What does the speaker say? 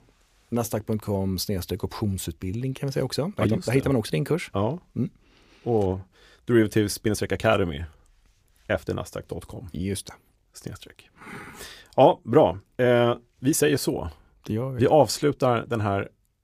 Nasdaq.com snedstreck optionsutbildning kan vi säga också. Där, ja, hittar, där hittar man också din kurs. Ja. Mm. Och derivative spinnerstreck academy efter Nasdaq.com snedstreck. Nasdaq. Ja, bra. Uh, vi säger så. Det gör vi. vi avslutar den här